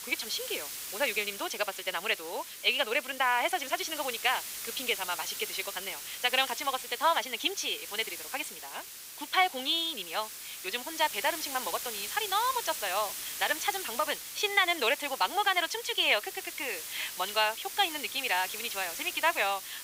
그게 참 신기해요. 오사육일님도 제가 봤을 때 아무래도 애기가 노래 부른다 해서 지금 사주시는 거 보니까 그 핑계 삼아 맛있게 드실 것 같네요. 자, 그러면 같이 먹었을 때더 맛있는 김치 보내드리도록 하겠습니다. 9802 님이요. 요즘 혼자 배달음식만 먹었더니 살이 너무 쪘어요. 나름 찾은 방법은 신나는 노래 틀고 막무가내로 춤추기예요. 크크크크 뭔가 효과 있는 느낌이라 기분이 좋아요. 재밌기도 하고요.